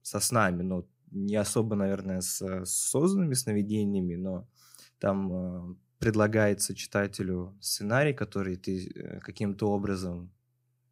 со снами, но не особо, наверное, с со созданными сновидениями, но там предлагается читателю сценарий, который ты каким-то образом,